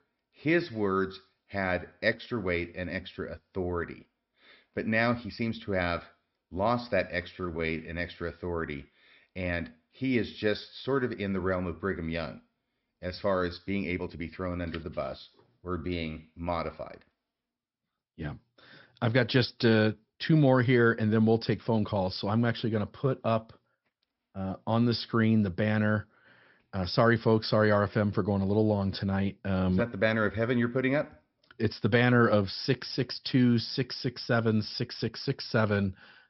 His words had extra weight and extra authority. But now he seems to have lost that extra weight and extra authority. And he is just sort of in the realm of Brigham Young as far as being able to be thrown under the bus or being modified. Yeah. I've got just. Uh two more here and then we'll take phone calls so i'm actually going to put up uh, on the screen the banner uh, sorry folks sorry rfm for going a little long tonight um, is that the banner of heaven you're putting up it's the banner of 662 667